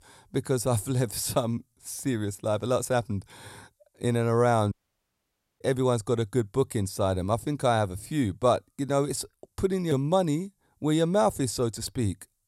because I've lived some serious life. A lot's happened in and around. everyone's got a good book inside them. I think I have a few, but you know, it's putting your money. Where your mouth is, so to speak.